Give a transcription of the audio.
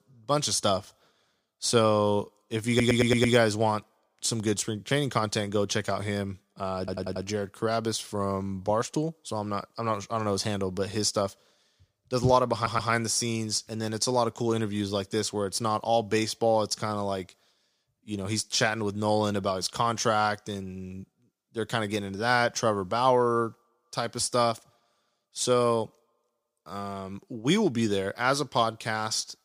bunch of stuff. So, if you guys want some good spring training content, go check out him, uh, Jared Carabas from Barstool. So, I'm not I'm not I don't know his handle, but his stuff does a lot of behind the scenes and then it's a lot of cool interviews like this where it's not all baseball. It's kind of like, you know, he's chatting with Nolan about his contract and they're kind of getting into that Trevor Bauer type of stuff. So, um, we will be there as a podcast,